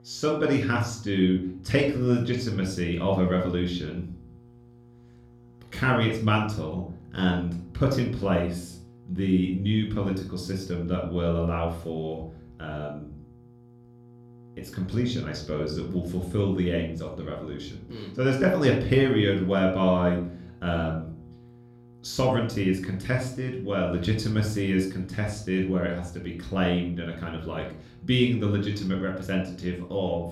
Somebody has to take the legitimacy of a revolution, carry its mantle, and put in place the new political system that will allow for um, its completion, I suppose, that will fulfill the aims of the revolution. Mm. So there's definitely a period whereby. Um, sovereignty is contested where legitimacy is contested where it has to be claimed and a kind of like being the legitimate representative of